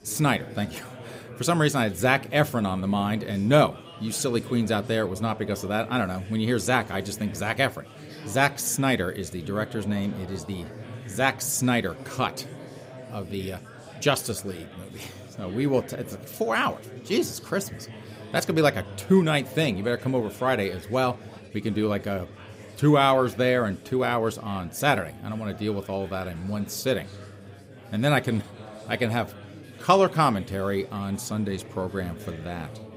snyder thank you for some reason i had zach ephron on the mind and no you silly queens out there it was not because of that i don't know when you hear zach i just think zach ephron Zack Snyder is the director's name. It is the Zack Snyder cut of the uh, Justice League movie. So we will. T- it's like four hours. Jesus Christmas. That's gonna be like a two night thing. You better come over Friday as well. We can do like a two hours there and two hours on Saturday. I don't want to deal with all of that in one sitting. And then I can I can have color commentary on Sunday's program for that.